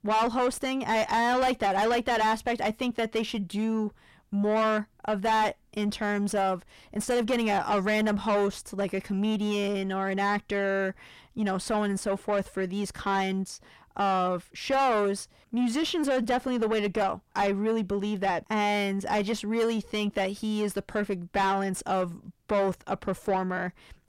while hosting i i like that i like that aspect i think that they should do more of that in terms of instead of getting a, a random host like a comedian or an actor you know so on and so forth for these kinds of shows musicians are definitely the way to go i really believe that and i just really think that he is the perfect balance of both a performer